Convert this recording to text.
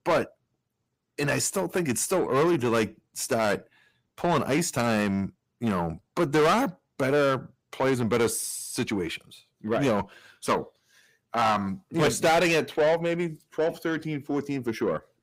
but and i still think it's still early to like start pulling ice time you know but there are better players and better situations right you know so um we starting at 12 maybe 12 13 14 for sure